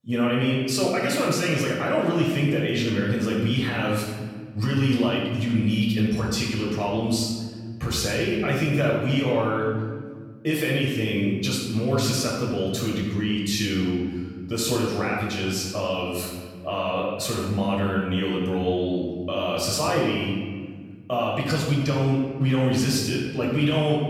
you know what i mean so i guess what i'm saying is like i don't really think that asian americans like we have really like unique and particular problems per se i think that we are if anything just more susceptible to a degree to the sort of ravages of uh, sort of modern neoliberal uh, society uh, because we don't we don't resist it like we don't